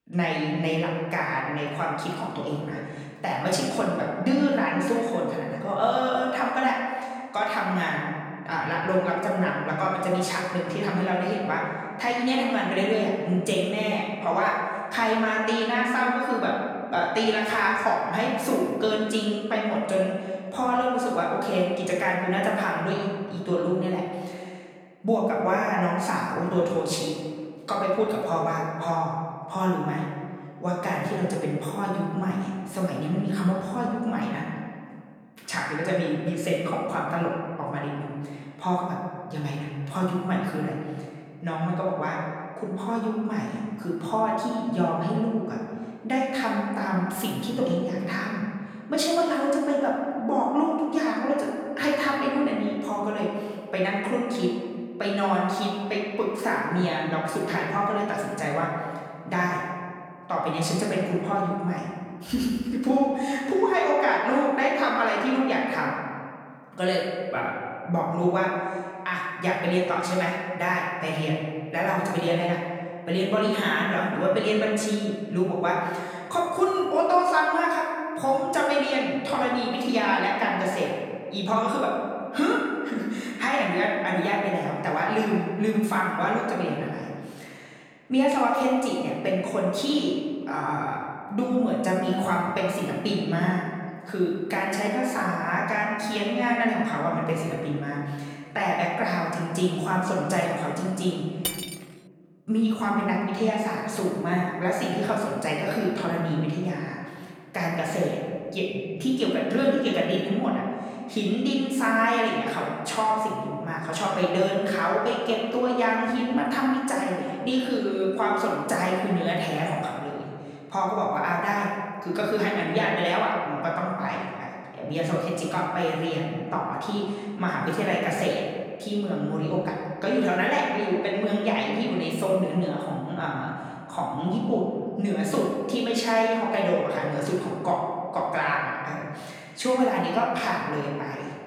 ในในหลักการในความคิดของตัวเองนะแต่ไม่ใช่คนแบบดื้อรั้นสู้คนขนาดนั้นเขาอออทาก็ได้ก็ทํางานอ่าลงรับจำนำแล้วก็มันจะมีฉากหนึ่งที่ทําให้เราได้เห็นว่าไทยอีเนี่ยทำงานไปเรื่อยๆอ่ะมึงเจ๊งแน่เพราะว่าใครมาตีหน้าเศร้าก็คือแบบตีราคาของให้สูงเกินจริงไปหมดจนพ่อเริ่มรู้สึกว่าโอเคกิจการกูน่าจะพังด้วยอีอตัวลูกนี่แหละบวกกับว่าน้องสาวตัวโทชิก็ไปพูดกับพ่อว่าพ่อพ่อรู้ไหมว่าการที่เราจะเป็นพ่อยุคใหม่อ่ะสมัยนี้มันมีคําว่าพ่อยุคใหม่นะฉากนี้มันจะมีมีเซน์ของความตลกออกมาดิหนึ่งพ่อก็แบบยังไงนะพ่อยุคใหม่คืออะไรน้องมันก็บอกว่าคุณพ่อยุคใหม่อะคือพ่อที่ยอมให้ลูกอ่ะได้ทําตามสิ่งที่ตัวเองอยากทําไม่ใช่ว่าเราจะไปแบบบอกลูกทุกอย่างว่าเราจะให้ทําไอ้นู่นอันนี้พ่อก็เลยไปนั่งครุ่นคิดไปนอนคิดไปปรึกษามเมียเราสุดท้ายพ่อก็เลยตัดสินใจว่าได้ต่อไปนี้ฉันจะเป็นคุณพ่อยุคใหม่ผู้ผู้ให้โอกาสลูกได้ทําอะไรที่ลูกอยากทําก็เลยบอกลูกว่าอ่ะอยากไปเรียนต่อใช่ไหมได้ไปเรียนแล้วเราจะไปเรียนอะไรล่ะไปเรียนบริหารเหรอหรือว่าไปเรียนบัญชีลูกบอกว่าขอบคุณโอโตซังมากครับผมจะไปเรียนธรณีวิทยาและการเกษตรอีพ่อก็คือแบบฮ้อให้อนุญาตอนุญาตไปแล้วแต่ว่าลืมลืมฟังว่าลูกจะไปเรียนอะไรมิยาสวาเคนจิเนี่ยเป็นคนที่ดูเหมือนจะมีความเป็นศิลปินมากคือการใช้ภาษาการเขียนงานอะไรของเขาอ่ะมันเป็นศิลปินมากแต่แบ็้กราวจริงๆความสนใจของเขาจริงๆมีความเป็นนักวิทยาศาสตร์สูงมากและสิ่งที่เขาสนใจก็คือธรณีวิทยาการเกษตรที่เกี่ยวกับเรื่องที่เกี่ยวกับดินทั้งหมดอ่ะหินดินทรายอะไรเงี้ยเขาชอบสิ่งนี้มากๆเขาชอบไปเดินเขาไปเก็บตัวอย่างหินมาทําวิจัยอะไรเงี้ยนี่คือความสนใจคือเนื้อแท้ของเขาเลยพ่อก็บอกว่าเอาได้คือก็คือให้อนุญาตไปแล้วอ่ะก็ต้องไปอ่เมียสวาเคนจิก็ไปเรียนต่อที่มหาวิทยาลัยเกษตรที่เมืองโมริโอกะก็อยู่แถวนั้นแหละก็อยู่เป็นเมืองใหญ่ที่อยู่ในโซนเหนือเหนือของของญี่ปุ่นเหนือสุดที่ไม่ใช่ฮอกไกโดอะค่ะเหนือสุดของเกาะเกาะกลางอะช่วงเวลานี้ก็ผ่านเลยไป